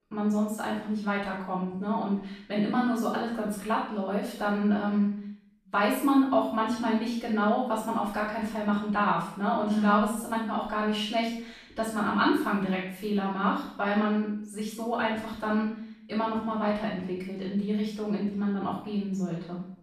man sonst einfach nicht weiterkommt. Ne? Und wenn immer nur so alles ganz glatt läuft, dann. Ähm, Weiß man auch manchmal nicht genau, was man auf gar keinen Fall machen darf. Ne? Und ich mhm. glaube, es ist manchmal auch gar nicht schlecht, dass man am Anfang direkt Fehler macht, weil man sich so einfach dann immer noch mal weiterentwickelt in die Richtung, in die man dann auch gehen sollte.